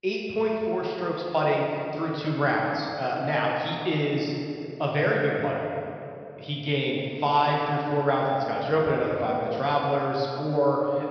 eight point four strokes putting through two rounds. Uh, now he is a very good putter. He gained five through four rounds at the Scottish Open, another five at the Travelers, four